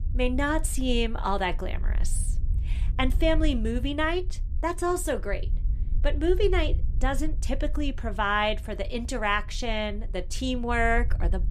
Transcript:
may not seem all that glamorous. And family movie night, that's also great. But movie night doesn't typically provide for the interaction, the teamwork, or the